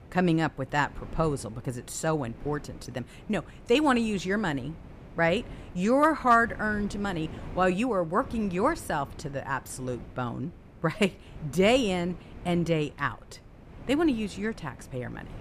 coming up with that proposal because it's so important to them. No, they want to use your money, right? Your hard earned money while you are working yourself to the absolute bone, right? Day in and day out. They want to use your taxpayer money.